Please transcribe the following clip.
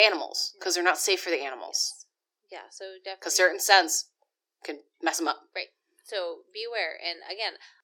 animals because they're not safe for the animals. Yes. Yeah, so definitely cuz certain scents can mess them up. Right. So, be aware and again,